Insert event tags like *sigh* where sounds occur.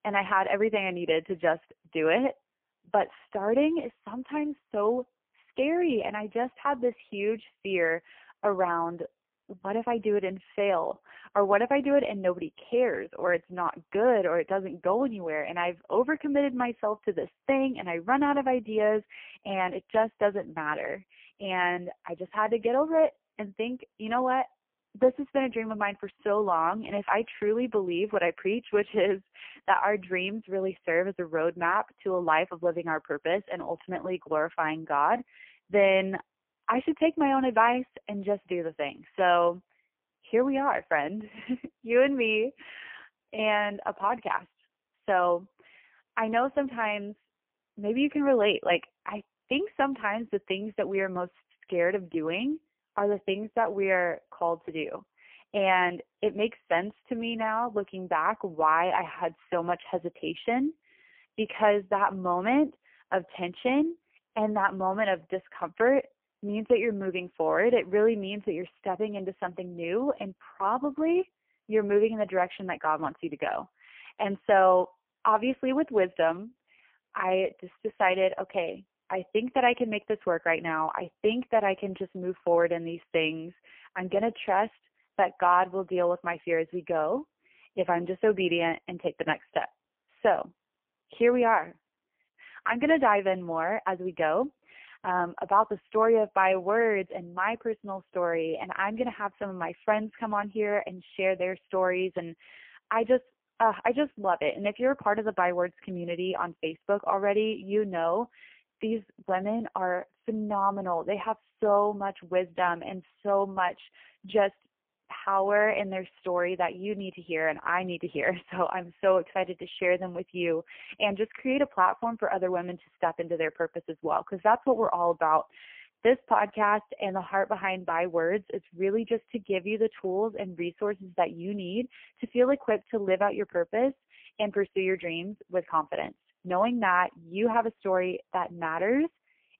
And I had everything I needed to just do it. But starting is sometimes so scary. And I just had this huge fear around. What if I do it and fail? Or what if I do it and nobody cares, or it's not good, or it doesn't go anywhere? And I've overcommitted myself to this thing and I run out of ideas and it just doesn't matter. And I just had to get over it and think, you know what? This has been a dream of mine for so long. And if I truly believe what I preach, which is that our dreams really serve as a roadmap to a life of living our purpose and ultimately glorifying God, then I should take my own advice and just do the thing. So here we are, friend, *laughs* you and me, and a podcast. So I know sometimes, maybe you can relate. Like, I think sometimes the things that we are most scared of doing are the things that we are called to do. And it makes sense to me now, looking back, why I had so much hesitation because that moment of tension and that moment of discomfort. Means that you're moving forward. It really means that you're stepping into something new and probably you're moving in the direction that God wants you to go. And so, obviously, with wisdom, I just decided okay, I think that I can make this work right now. I think that I can just move forward in these things. I'm going to trust that God will deal with my fear as we go if I'm disobedient and take the next step. So, here we are i'm going to dive in more as we go um, about the story of by words and my personal story and i'm going to have some of my friends come on here and share their stories and i just uh, i just love it and if you're a part of the by words community on facebook already you know these women are phenomenal they have so much wisdom and so much just power in their story that you need to hear and i need to hear so i'm so excited to share them with you and just create a platform for other women to step into their purpose as well because that's what we're all about this podcast and the heart behind by words is really just to give you the tools and resources that you need to feel equipped to live out your purpose and pursue your dreams with confidence knowing that you have a story that matters